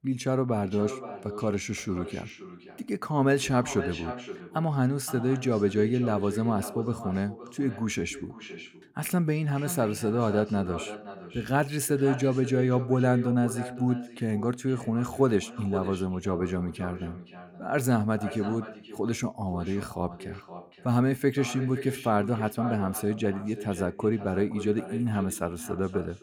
برداشت و, برداش و کارش رو شروع کرد دیگه کامل شب شده بود اما هنوز صدای جابجایی لوازم و اسباب خونه توی گوشش بود اصلا به این همه سر و صدا عادت نداشت به قدری صدای جابجایی ها بلند و نزدیک بود که انگار توی خونه خودش این لوازم رو جابجا میکردن و هر زحمتی که بود خودش رو آماده خواب کرد و همه فکرش این بود که فردا حتما به همسایه جدید یه تذکری برای ایجاد این همه سر و صدا بده